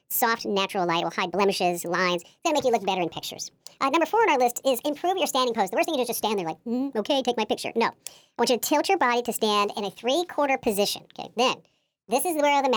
soft, natural light. It will hide blemishes, lines. It's gonna make you look better in pictures. Uh, number four on our list is improve your standing pose. The worst thing you do is just stand there, like, mm, okay, take my picture. No. I want you to tilt your body to stand in a three quarter position. Okay, then this is where the